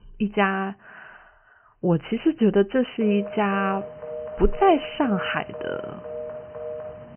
一家，我其实觉得这是一家不在上海的